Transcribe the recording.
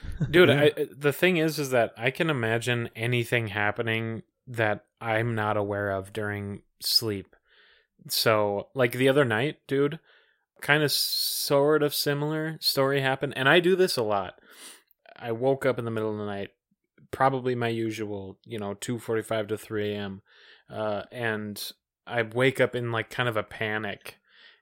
dude. yeah. I, the thing is, is that I can imagine anything happening that I am not aware of during sleep. So, like the other night, dude, kind of, sort of, similar story happened, and I do this a lot. I woke up in the middle of the night. Probably my usual, you know, two forty-five to three a.m. Uh And I wake up in like kind of a panic,